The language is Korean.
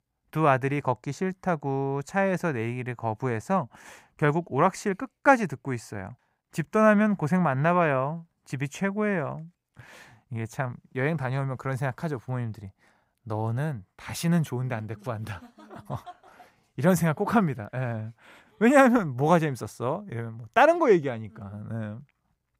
두 아들이 걷기 싫다고 차에서 내기를 거부해서 결국 오락실 끝까지 듣고 있어요. 집 떠나면 고생 많나 봐요. 집이 최고예요. 이게 참 여행 다녀오면 그런 생각하죠. 부모님들이. 너는 다시는 좋은데 안 됐고 한다. 어. 이런 생각 꼭 합니다. 예. 왜냐하면 뭐가 재밌었어? 이뭐 다른 거 얘기하니까 예.